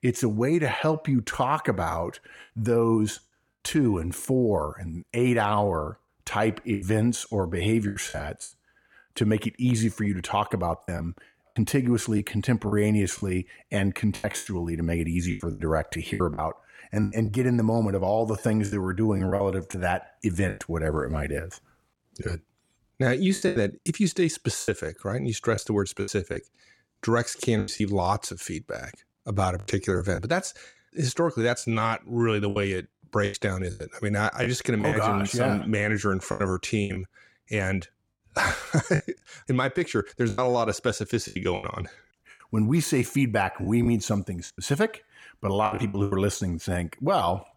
It's a way to help you talk about those two and four and eight hour type events or behavior sets to make it easy for you to talk about them contiguously contemporaneously and contextually to make it easy for the direct to hear about and, and get in the moment of all the things that were doing relative to that event, whatever it might is. Good. Now you say that if you stay specific, right? And you stress the word specific directs can receive lots of feedback about a particular event, but that's historically, that's not really the way it breaks down. Is it? I mean, I, I just can imagine oh gosh, some yeah. manager in front of her team and, In my picture, there's not a lot of specificity going on. When we say feedback, we mean something specific, but a lot of people who are listening think, well,